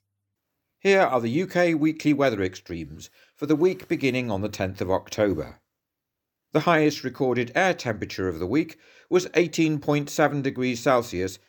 Here are the UK weekly weather extremes for the week beginning on the 10th of October. The highest recorded air temperature of the week was 18.7 degrees Celsius